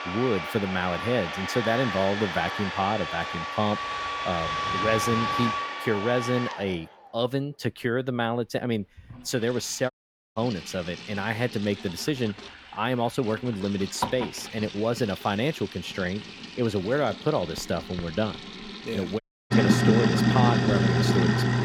wood for the mallet heads. And so that involved a vacuum pot, a vacuum pump, uh, resin, heat cure resin, a oven to cure the mallets. I mean, so there were several components of it, and I had to make the decision. I am also working with limited space, and it wasn't a financial constraint it was a where do i put all this stuff when we're done yeah. you know, where i going to store this pot where am i going to store this